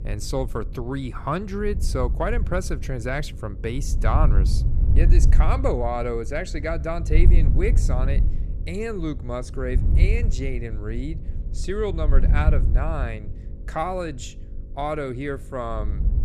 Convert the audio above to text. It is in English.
and sold for 300 So, quite impressive transaction from base Donruss. Yeah, This combo auto has actually got Dontavian Wicks on it and Luke Musgrave and Jaden Reed serial numbered out of nine. College auto here from